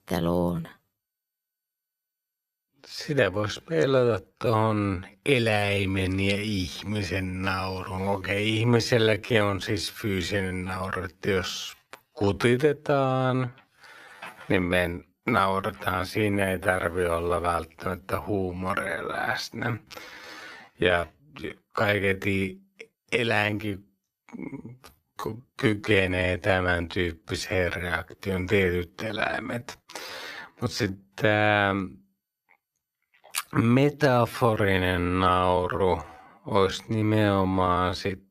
sitä voisi peilata tuohon eläimen ja ihmisen naurun. Okei, ihmiselläkin on siis fyysinen nauru, että jos kutitetaan, niin me nauretaan. Siinä ei tarvitse olla välttämättä huumoria läsnä. Ja kaiketi eläinkin kykenee tämän tyyppiseen reaktion tietyt eläimet. Mutta sitten tämä metaforinen nauru olisi nimenomaan